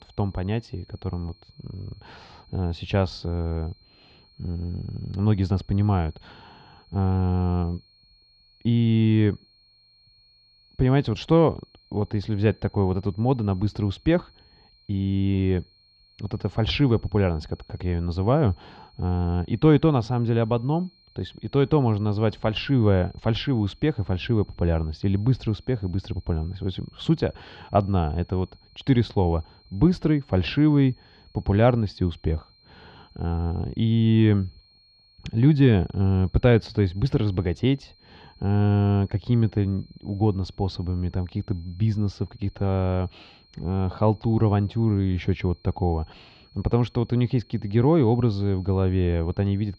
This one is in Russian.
в том понятии, которым вот сейчас многие из нас понимают. И понимаете, вот что, вот если взять такой вот этот моды на быстрый успех и вот эта фальшивая популярность, как я ее называю, и то, и то на самом деле об одном — то есть и то, и то можно назвать фальшивое, фальшивый успех и фальшивая популярность Или быстрый успех и быстрая популярность вот Суть одна, это вот четыре слова Быстрый, фальшивый, популярность и успех И люди пытаются то есть, быстро разбогатеть какими-то угодно способами, там, каких-то бизнесов, каких-то э, халтур, авантюр или еще чего-то такого. Потому что вот у них есть какие-то герои, образы в голове, вот они видят